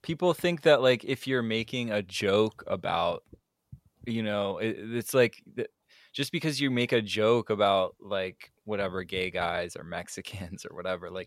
a, people think that like if you're making a joke about you know it, it's like th- just because you make a joke about like whatever gay guys or Mexicans or whatever,